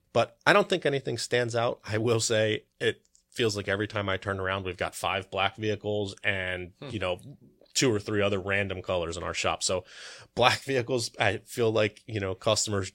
but I don't think anything stands out. I will say it feels like every time i turn around we've got five black vehicles and hmm. you know two or three other random colors in our shop so black vehicles i feel like you know customers